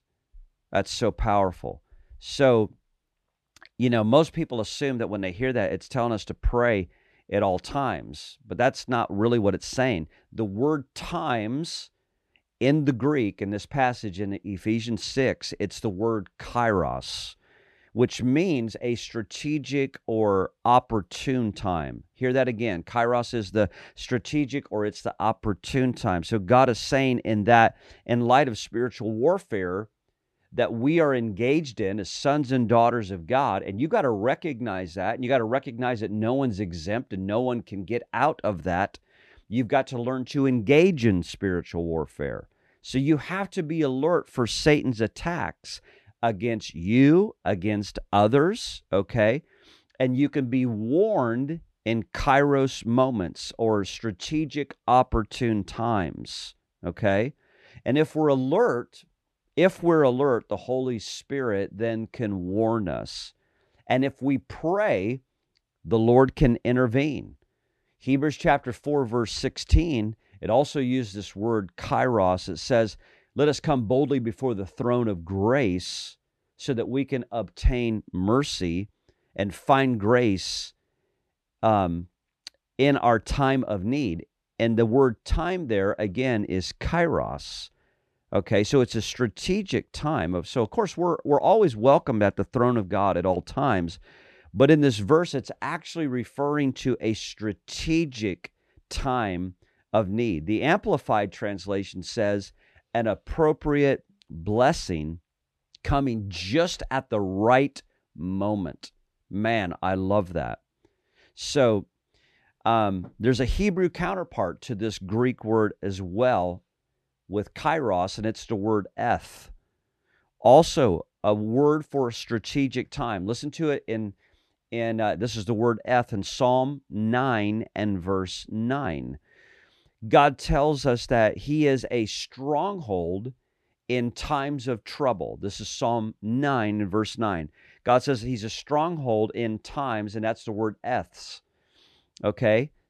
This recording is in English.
That's so powerful. So you know, most people assume that when they hear that, it's telling us to pray at all times, but that's not really what it's saying. The word times in the Greek, in this passage in Ephesians 6, it's the word kairos, which means a strategic or opportune time. Hear that again kairos is the strategic or it's the opportune time. So God is saying, in that, in light of spiritual warfare, that we are engaged in as sons and daughters of God and you got to recognize that and you got to recognize that no one's exempt and no one can get out of that you've got to learn to engage in spiritual warfare so you have to be alert for Satan's attacks against you against others okay and you can be warned in kairos moments or strategic opportune times okay and if we're alert if we're alert, the Holy Spirit then can warn us. And if we pray, the Lord can intervene. Hebrews chapter 4, verse 16, it also used this word kairos. It says, Let us come boldly before the throne of grace so that we can obtain mercy and find grace um, in our time of need. And the word time there, again, is kairos okay so it's a strategic time of so of course we're, we're always welcomed at the throne of god at all times but in this verse it's actually referring to a strategic time of need the amplified translation says an appropriate blessing coming just at the right moment man i love that so um, there's a hebrew counterpart to this greek word as well with Kairos, and it's the word "eth," also a word for strategic time. Listen to it in, in uh, this is the word "eth" in Psalm nine and verse nine. God tells us that He is a stronghold in times of trouble. This is Psalm nine and verse nine. God says He's a stronghold in times, and that's the word "eths." Okay,